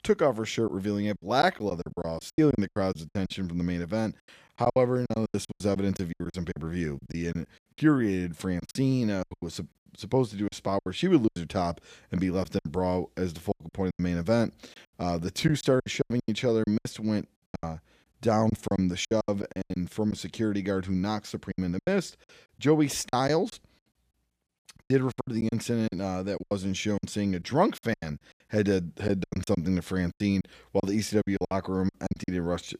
took off her shirt, revealing a black leather bra, stealing the crowd's attention from the main event. However, none of this was evident to viewers in pay per view. The infuriated Francina, who was supposed to do a spot where she would lose her top and be left in a bra as the focal point of the main event, uh, the two started shoving each other. Mist went uh, down from the shove and from a security guard who knocked Supreme into Mist. Joey Styles did refer to the incident uh, that wasn't shown seeing a drunk fan had to, had done something to francine while the ecw locker room emptied and rushed